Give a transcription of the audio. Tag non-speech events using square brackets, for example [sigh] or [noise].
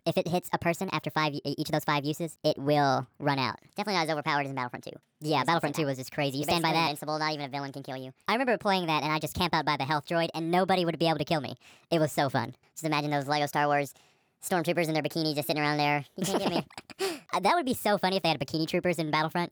if it hits a person after five each of those five uses it will Run out. Definitely not as overpowered as in Battlefront Two. Yeah, Battlefront Two was just crazy. You stand by invincible. that. Invincible. Not even a villain can kill you. I remember playing that, and I just camp out by the health droid, and nobody would be able to kill me. It was so fun. Just imagine those Lego Star Wars stormtroopers in their bikinis just sitting around there. You can't get me. [laughs] That would be so funny if they had bikini troopers in battlefront.